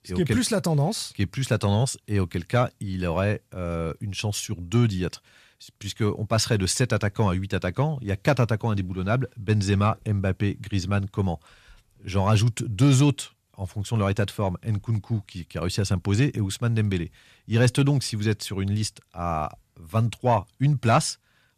Ce qui est plus p- la tendance. Ce qui est plus la tendance, et auquel cas, il aurait euh, une chance sur deux d'y être. Puisqu'on passerait de 7 attaquants à 8 attaquants, il y a 4 attaquants indéboulonnables, Benzema, Mbappé, Griezmann, comment J'en rajoute deux autres, en fonction de leur état de forme, Nkunku, qui, qui a réussi à s'imposer, et Ousmane Dembélé. Il reste donc, si vous êtes sur une liste à 23, une place,